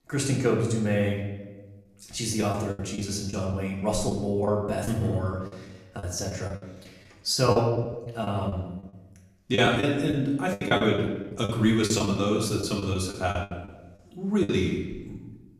Kristen Cobes Dumais. She's the author of Jesus and John Wayne, Russell Moore, Beth mm-hmm. Moore, uh, etc. So, um, yeah, and, and I think I would agree with some of those that some of those have had really,